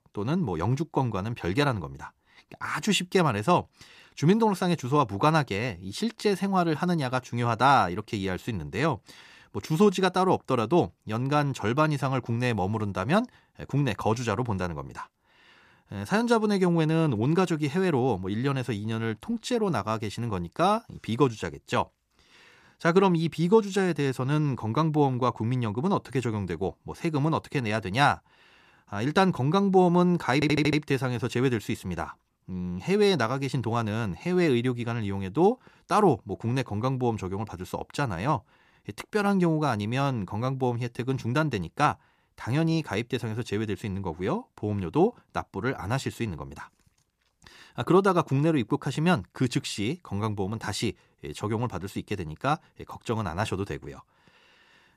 또는 뭐 영주권과는 별개라는 겁니다. 아주 쉽게 말해서 주민등록상의 주소와 무관하게 이 실제 생활을 하느냐가 중요하다 이렇게 이해할 수 있는데요. 뭐 주소지가 따로 없더라도 연간 절반 이상을 국내에 머무른다면 국내 거주자로 본다는 겁니다. 사연자분의 경우에는 온가족이 해외로 뭐 1년에서 2년을 통째로 나가 계시는 거니까 비거주자겠죠. 자, 그럼 이 비거주자에 대해서는 건강보험과 국민연금은 어떻게 적용되고 뭐 세금은 어떻게 내야 되냐? 아 일단 건강보험은 가입 대상에서 제외될 수 있습니다. 해외에 나가 계신 동안은 해외 의료 기관을 이용해도 따로 뭐 국내 건강보험 적용을 받을 수 없잖아요. 특별한 경우가 아니면 건강보험 혜택은 중단되니까 당연히 가입 대상에서 제외될 수 있는 거고요. 보험료도 납부를 안 하실 수 있는 겁니다. 그러다가 국내로 입국하시면 그 즉시 건강보험은 다시 적용을 받을 수 있게 되니까 걱정은 안 하셔도 되고요.